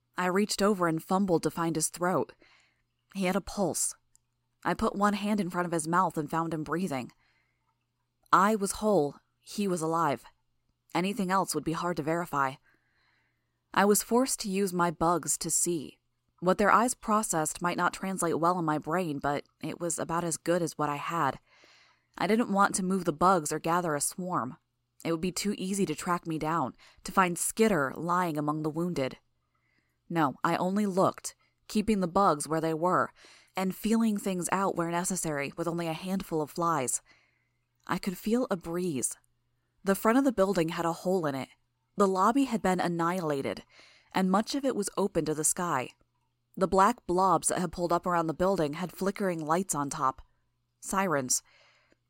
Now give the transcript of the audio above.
I reached over and fumbled to find his throat. He had a pulse. I put one hand in front of his mouth and found him breathing i was whole he was alive anything else would be hard to verify i was forced to use my bugs to see what their eyes processed might not translate well in my brain but it was about as good as what i had i didn't want to move the bugs or gather a swarm it would be too easy to track me down to find skitter lying among the wounded no i only looked keeping the bugs where they were and feeling things out where necessary with only a handful of flies i could feel a breeze the front of the building had a hole in it the lobby had been annihilated and much of it was open to the sky the black blobs that had pulled up around the building had flickering lights on top sirens